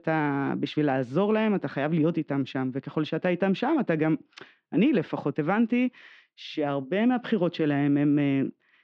בשביל לעזור להם, אתה חייב להיות איתם שם, וככל שאתה איתם שם, אתה גם, אני לפחות הבנתי שהרבה מהבחירות שלהם, הם,